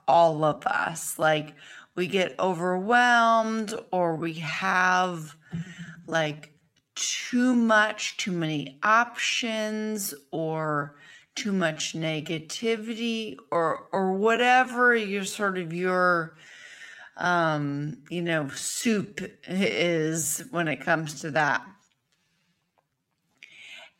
all of us like we get overwhelmed or we have like too much too many options or too much negativity or, or whatever your sort of your um, you know soup is when it comes to that